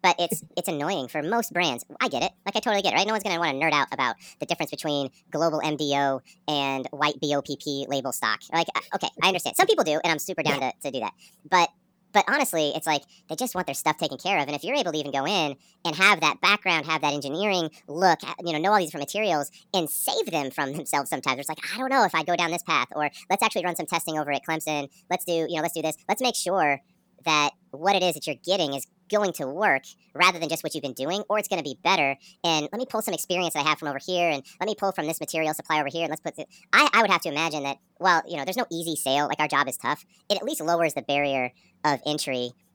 but it's it's annoying for most brands. I get it. Like I totally get it, right? No one's going to want to nerd out about the difference between global MDO and white BOPP label stock, like okay, I understand. Some people do, and I'm super down yeah. to, to do that. but but honestly, it's like they just want their stuff taken care of. And if you're able to even go in, and have that background have that engineering look at, you know know all these different materials and save them from themselves sometimes it's like i don't know if i'd go down this path or let's actually run some testing over at clemson let's do you know let's do this let's make sure that what it is that you're getting is going to work rather than just what you've been doing or it's going to be better and let me pull some experience that i have from over here and let me pull from this material supply over here and let's put th- i i would have to imagine that well you know there's no easy sale like our job is tough it at least lowers the barrier of entry